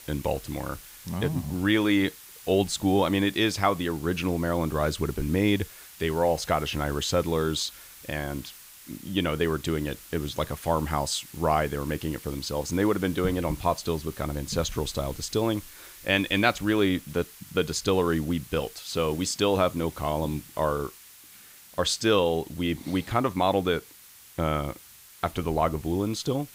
in Baltimore. Oh. Really old school. I mean, it is how the original Maryland rise would have been made. They were all Scottish and Irish settlers and. You know they were doing it. It was like a farmhouse rye. They were making it for themselves, and they would have been doing it on pot stills with kind of ancestral style distilling, and and that's really the the distillery we built. So we still have no column. Our our still we we kind of modeled it uh, after the log of still.